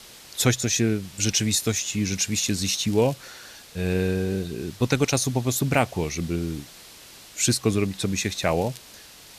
coś, co się w rzeczywistości rzeczywiście ziściło, yy, bo tego czasu po prostu brakło, żeby wszystko zrobić, co by się chciało.